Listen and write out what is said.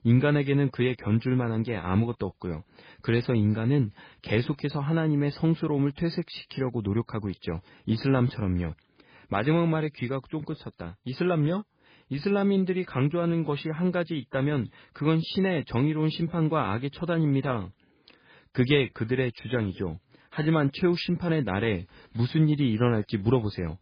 인간에게는 그의 견줄만한 게 아무것도 없고요. 그래서 인간은 계속해서 하나님의 성스러움을 퇴색시키려고 노력하고 있죠. 이슬람처럼요. 마지막 말에 귀가 쫑긋 섰다. 이슬람요? 이슬람인들이 강조하는 것이 한 가지 있다면 그건 신의 정의로운 심판과 악의 처단입니다. 그게 그들의 주장이죠. 하지만 최후 심판의 날에 무슨 일이 일어날지 물어보세요.